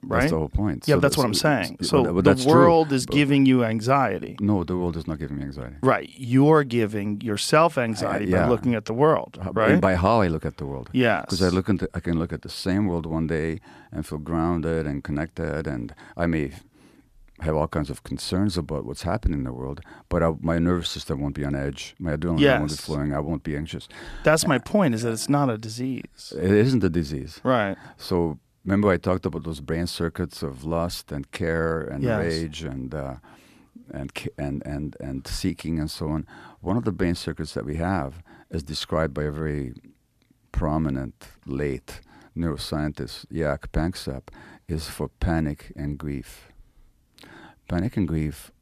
right? That's the whole point. Yeah, so that's, that's what I'm saying. The, so well, that, well, the world true, is giving you anxiety. No, the world is not giving me anxiety. Right. You're giving yourself anxiety uh, yeah. by looking at the world, right? And by how I look at the world. Yeah. Because I look at I can look at the same world one day and feel grounded and connected and I may have all kinds of concerns about what's happening in the world, but I, my nervous system won't be on edge. my adrenaline yes. I won't be flowing. i won't be anxious. that's my uh, point, is that it's not a disease. it isn't a disease, right? so, remember i talked about those brain circuits of lust and care and yes. rage and, uh, and, and, and and seeking and so on. one of the brain circuits that we have, as described by a very prominent late neuroscientist, yak Panksepp, is for panic and grief. Panic and grief